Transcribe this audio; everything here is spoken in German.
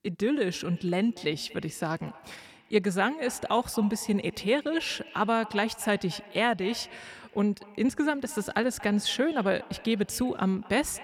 idyllisch und ländlich, würde ich sagen. Ihr Gesang ist auch so ein bisschen ätherisch, aber gleichzeitig erdig. Und insgesamt ist das alles ganz schön. Aber ich gebe zu, am